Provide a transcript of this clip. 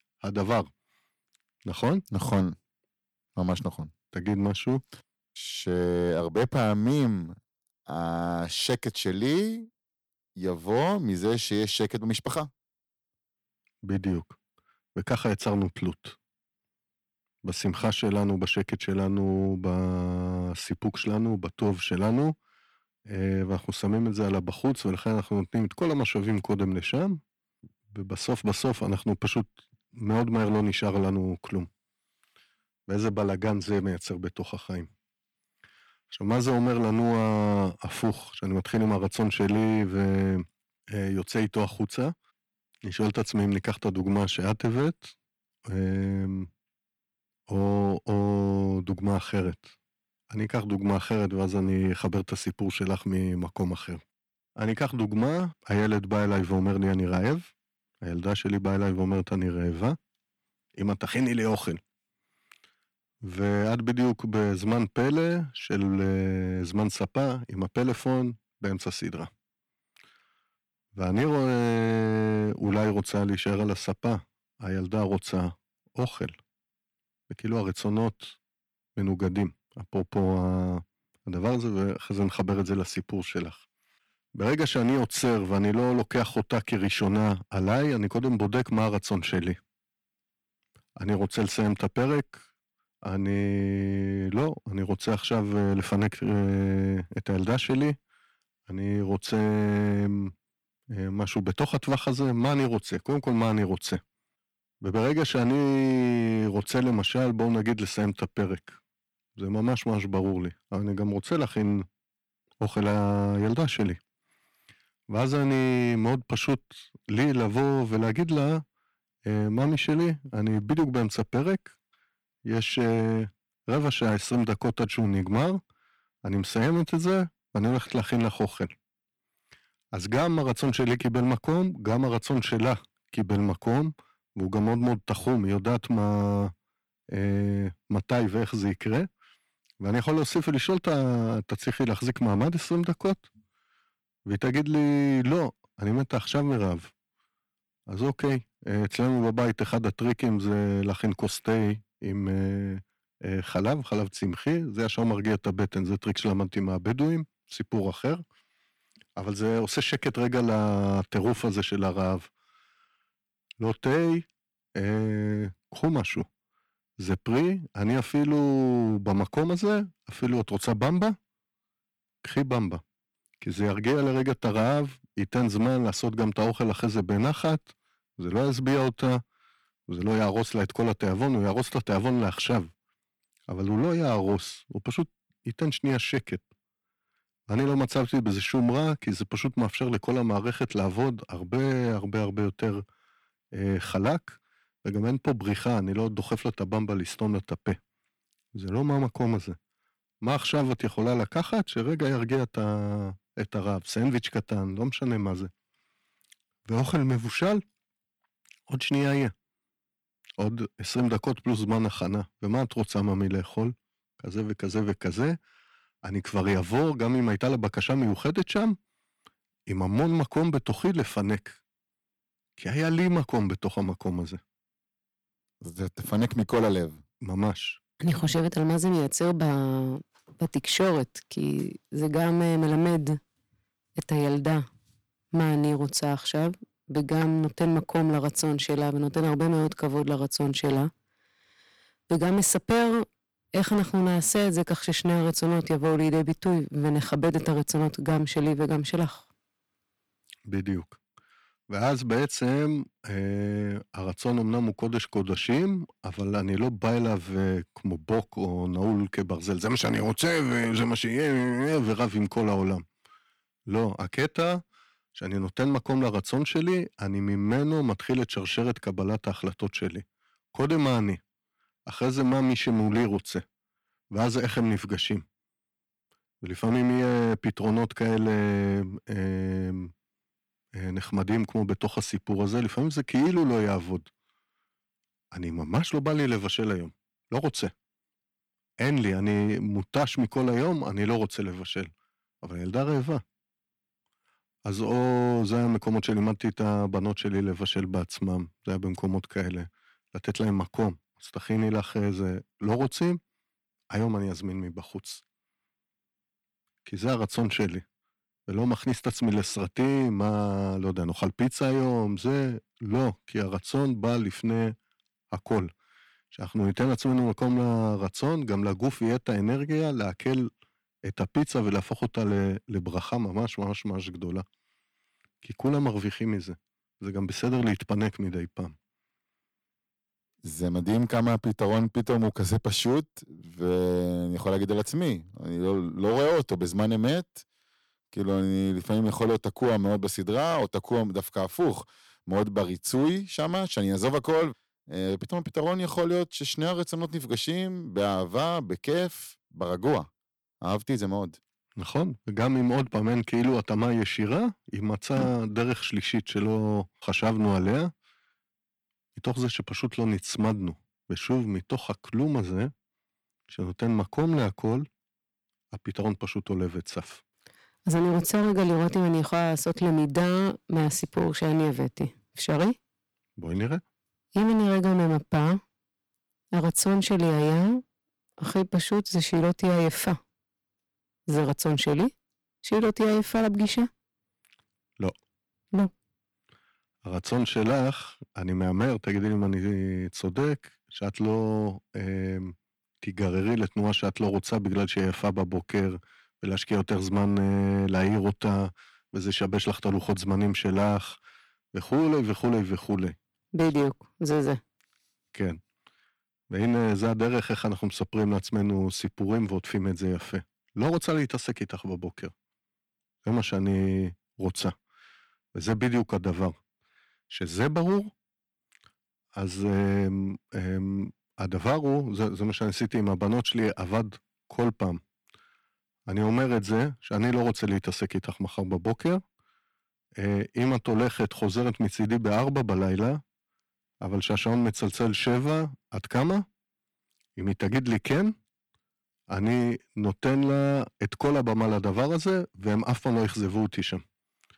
הדבר. נכון? נכון. ממש נכון. תגיד משהו. שהרבה פעמים השקט שלי... יבוא מזה שיש שקט במשפחה. בדיוק. וככה יצרנו תלות. בשמחה שלנו, בשקט שלנו, בסיפוק שלנו, בטוב שלנו, ואנחנו שמים את זה על הבחוץ, ולכן אנחנו נותנים את כל המשאבים קודם לשם, ובסוף בסוף אנחנו פשוט, מאוד מהר לא נשאר לנו כלום. ואיזה בלאגן זה מייצר בתוך החיים. עכשיו, מה זה אומר לנוע הפוך, שאני מתחיל עם הרצון שלי ויוצא איתו החוצה? אני שואל את עצמי אם ניקח את הדוגמה שאת הבאת, או, או דוגמה אחרת. אני אקח דוגמה אחרת ואז אני אחבר את הסיפור שלך ממקום אחר. אני אקח דוגמה, הילד בא אליי ואומר לי, אני רעב. הילדה שלי באה אליי ואומרת, אני רעבה. אמא, תכיני לי אוכל. ואת בדיוק בזמן פלא של זמן ספה עם הפלאפון באמצע סדרה. ואני רואה, אולי רוצה להישאר על הספה, הילדה רוצה אוכל, וכאילו הרצונות מנוגדים, אפרופו הדבר הזה, ואחרי זה נחבר את זה לסיפור שלך. ברגע שאני עוצר ואני לא לוקח אותה כראשונה עליי, אני קודם בודק מה הרצון שלי. אני רוצה לסיים את הפרק, אני לא, אני רוצה עכשיו לפנק את הילדה שלי, אני רוצה משהו בתוך הטווח הזה, מה אני רוצה, קודם כל מה אני רוצה. וברגע שאני רוצה למשל, בואו נגיד לסיים את הפרק. זה ממש ממש ברור לי, אני גם רוצה להכין אוכל לילדה שלי. ואז אני מאוד פשוט, לי לבוא ולהגיד לה, ממי שלי, אני בדיוק באמצע פרק, יש uh, רבע שעה, 20 דקות עד שהוא נגמר, אני מסיימת את זה, ואני הולכת להכין לך לה אוכל. אז גם הרצון שלי קיבל מקום, גם הרצון שלה קיבל מקום, והוא גם מאוד מאוד תחום, היא יודעת מה, uh, מתי ואיך זה יקרה, ואני יכול להוסיף ולשאול את אתה צריך לי להחזיק מעמד 20 דקות? והיא תגיד לי, לא, אני מתה עכשיו מרב. אז אוקיי, אצלנו בבית אחד הטריקים זה להכין כוס עם uh, uh, חלב, חלב צמחי, זה ישר מרגיע את הבטן, זה טריק שלמדתי מהבדואים, סיפור אחר. אבל זה עושה שקט רגע לטירוף הזה של הרעב. לא תהי, uh, קחו משהו. זה פרי, אני אפילו במקום הזה, אפילו את רוצה במבה? קחי במבה. כי זה ירגיע לרגע את הרעב, ייתן זמן לעשות גם את האוכל אחרי זה בנחת, זה לא יסביע אותה. וזה לא יהרוס לה את כל התיאבון, הוא יהרוס את התיאבון לעכשיו. אבל הוא לא יהרוס, הוא פשוט ייתן שנייה שקט. אני לא מצבתי בזה שום רע, כי זה פשוט מאפשר לכל המערכת לעבוד הרבה הרבה הרבה יותר אה, חלק, וגם אין פה בריחה, אני לא דוחף לה את הבמבה לסתום לה את הפה. זה לא מהמקום מה הזה. מה עכשיו את יכולה לקחת, שרגע ירגיע את הרב, סנדוויץ' קטן, לא משנה מה זה. ואוכל מבושל, עוד שנייה יהיה. עוד 20 דקות פלוס זמן הכנה, ומה את רוצה, ממי, לאכול? כזה וכזה וכזה. אני כבר יעבור, גם אם הייתה לה בקשה מיוחדת שם, עם המון מקום בתוכי לפנק. כי היה לי מקום בתוך המקום הזה. אז זה תפנק מכל הלב. ממש. אני חושבת על מה זה מייצר בתקשורת, כי זה גם מלמד את הילדה מה אני רוצה עכשיו. וגם נותן מקום לרצון שלה, ונותן הרבה מאוד כבוד לרצון שלה. וגם מספר איך אנחנו נעשה את זה כך ששני הרצונות יבואו לידי ביטוי, ונכבד את הרצונות גם שלי וגם שלך. בדיוק. ואז בעצם, הרצון אמנם הוא קודש קודשים, אבל אני לא בא אליו כמו בוק או נעול כברזל. זה מה שאני רוצה, וזה מה שיהיה, ורב עם כל העולם. לא, הקטע... כשאני נותן מקום לרצון שלי, אני ממנו מתחיל את שרשרת קבלת ההחלטות שלי. קודם מה אני, אחרי זה מה מי שמולי רוצה, ואז איך הם נפגשים. ולפעמים יהיה פתרונות כאלה אה, אה, נחמדים כמו בתוך הסיפור הזה, לפעמים זה כאילו לא יעבוד. אני ממש לא בא לי לבשל היום, לא רוצה. אין לי, אני מותש מכל היום, אני לא רוצה לבשל. אבל הילדה רעבה. אז או זה היה מקומות שלימדתי את הבנות שלי לבשל בעצמם, זה היה במקומות כאלה. לתת להם מקום. אז תכיני לך איזה לא רוצים, היום אני אזמין מבחוץ. כי זה הרצון שלי. ולא מכניס את עצמי לסרטים, מה, לא יודע, נאכל פיצה היום, זה, לא. כי הרצון בא לפני הכל. כשאנחנו ניתן לעצמנו מקום לרצון, גם לגוף יהיה את האנרגיה, לעכל. את הפיצה ולהפוך אותה לברכה ממש ממש ממש גדולה. כי כולם מרוויחים מזה. זה גם בסדר להתפנק מדי פעם. זה מדהים כמה הפתרון פתאום הוא כזה פשוט, ואני יכול להגיד על עצמי, אני לא, לא רואה אותו בזמן אמת. כאילו, אני לפעמים יכול להיות תקוע מאוד בסדרה, או תקוע דווקא הפוך, מאוד בריצוי שם, שאני אעזוב הכל. פתאום הפתרון יכול להיות ששני הרצונות נפגשים באהבה, בכיף, ברגוע. אהבתי את זה מאוד. נכון, וגם אם עוד פעם אין כאילו התאמה ישירה, היא מצאה דרך שלישית שלא חשבנו עליה, מתוך זה שפשוט לא נצמדנו. ושוב, מתוך הכלום הזה, שנותן מקום להכל, הפתרון פשוט עולה וצף. אז אני רוצה רגע לראות אם אני יכולה לעשות למידה מהסיפור שאני הבאתי. אפשרי? בואי נראה. אם אני רגע ממפה, הרצון שלי היה, הכי פשוט זה שהיא לא תהיה עייפה. זה רצון שלי? שהיא לא תהיה יפה לפגישה? לא. לא. הרצון שלך, אני מהמר, תגידי לי אם אני צודק, שאת לא אה, תיגררי לתנועה שאת לא רוצה בגלל שהיא יפה בבוקר, ולהשקיע יותר זמן אה, להעיר אותה, וזה ישבש לך את הלוחות זמנים שלך, וכולי וכולי וכולי. בדיוק, זה זה. כן. והנה, זה הדרך איך אנחנו מספרים לעצמנו סיפורים ועוטפים את זה יפה. לא רוצה להתעסק איתך בבוקר, זה מה שאני רוצה, וזה בדיוק הדבר. שזה ברור, אז הם, הם, הדבר הוא, זה, זה מה שאני עשיתי עם הבנות שלי, עבד כל פעם. אני אומר את זה, שאני לא רוצה להתעסק איתך מחר בבוקר. אם את הולכת, חוזרת מצידי בארבע בלילה, אבל שהשעון מצלצל שבע, את קמה? אם היא תגיד לי כן, אני נותן לה את כל הבמה לדבר הזה, והם אף פעם לא יכזבו אותי שם.